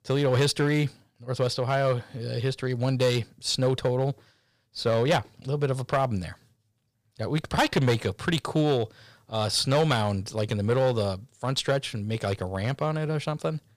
toledo history northwest ohio history one day snow total so yeah a little bit of a problem there now, we probably could make a pretty cool uh, snow mound like in the middle of the front stretch and make like a ramp on it or something